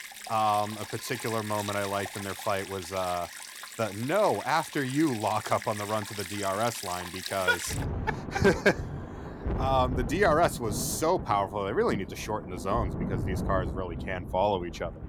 um, a particular moment i liked in their fight was uh, the no after you lock up on the run to the drs line because um, the drs was so powerful they really need to shorten the zones because these cars really can follow each other